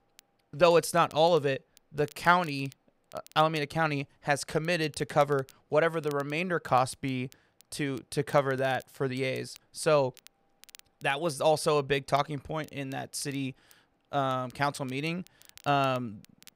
though it's not all of it, the county, Alameda County, has committed to cover whatever the remainder cost be to to cover that for the A's so that was also a big talking point in that city um, council meeting um,